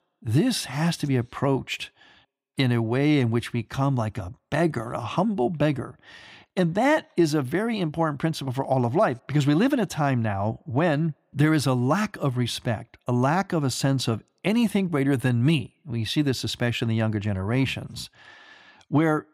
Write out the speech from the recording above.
This has to be approached. In a way in which we come like a beggar, a humble beggar. And that is a very important principle for all of life because we live in a time now when there is a lack of respect, a lack of a sense of anything greater than me. We see this especially in the younger generations where